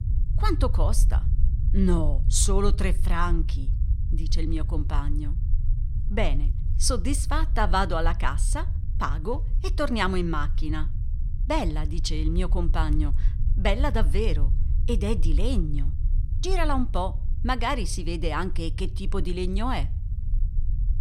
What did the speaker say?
Quanto costa? No, solo tre franchi, dice il mio compagno. Bene, soddisfatta, vado alla cassa, pago e torniamo in macchina. Bella, dice il mio compagno. Bella davvero, ed è di legno. Girala un po' magari si vede anche che tipo di legno è.